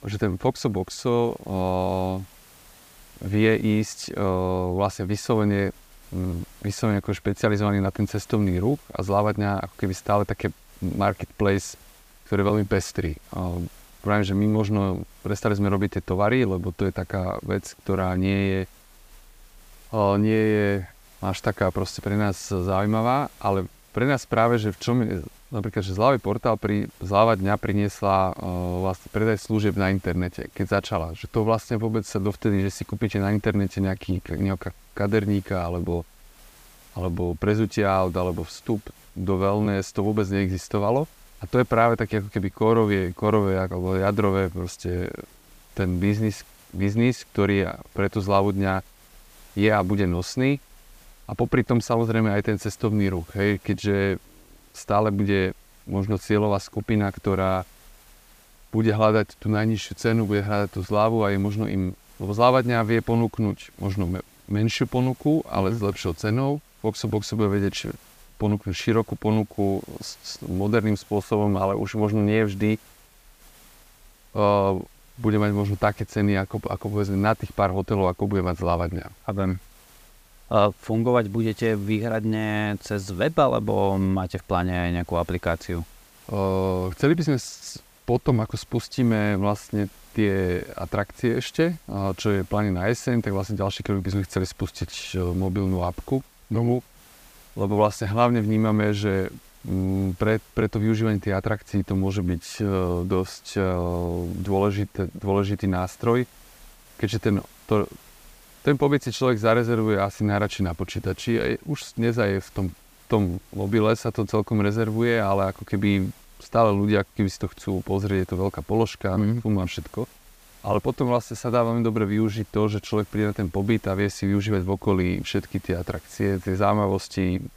že ten Foxo Boxo o, vie ísť o, vlastne vyslovene m, vyslovene ako špecializovaný na ten cestovný ruk a z láva dňa, ako keby stále také marketplace, ktorý je veľmi pestrý. Pravím, že my možno prestali sme robiť tie tovary, lebo to je taká vec, ktorá nie je, o, nie je až taká proste pre nás zaujímavá, ale pre nás práve, že v čom je, napríklad, že Zlávy portál pri Zláva dňa priniesla o, vlastne predaj služieb na internete, keď začala. Že to vlastne vôbec sa dovtedy, že si kúpite na internete nejaký kaderníka, alebo, alebo prezutia alebo vstup, do veľné, to vôbec neexistovalo. A to je práve také ako keby kórovie, kórovie alebo jadrové proste ten biznis, biznis, ktorý pre tú zľavu dňa je a bude nosný. A popri tom samozrejme aj ten cestovný ruch, hej, keďže stále bude možno cieľová skupina, ktorá bude hľadať tú najnižšiu cenu, bude hľadať tú zľavu a je možno im, lebo zľava dňa vie ponúknuť možno menšiu ponuku, ale s lepšou cenou. Foxo Boxo bude vedieť, ponúknu širokú ponuku s moderným spôsobom, ale už možno nie vždy uh, bude mať možno také ceny, ako, ako povedzme na tých pár hotelov, ako bude mať zľava dňa. Uh, fungovať budete výhradne cez web, alebo máte v pláne aj nejakú aplikáciu? Uh, chceli by sme s, potom, ako spustíme vlastne tie atrakcie ešte, uh, čo je pláne na jeseň, tak vlastne ďalší, ktorý by sme chceli spustiť uh, mobilnú apku. Domu, lebo vlastne hlavne vnímame, že pre, pre to využívanie tej atrakcií to môže byť dosť dôležitý, dôležitý nástroj, keďže ten, to, ten pobyt si človek zarezervuje asi najradšej na počítači a je, už dnes aj v tom, tom lobile sa to celkom rezervuje, ale ako keby stále ľudia keby si to chcú pozrieť, je to veľká položka, mm-hmm. no tu mám všetko. Ale potom vlastne sa dá veľmi dobre využiť to, že človek príde na ten pobyt a vie si využívať v okolí všetky tie atrakcie, tie zaujímavosti.